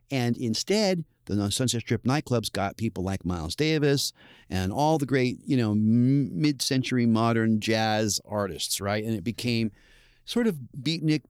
and instead the Sunset Strip nightclubs got people like Miles Davis and all the great you know m- mid-century modern jazz artists right and it became sort of beatnik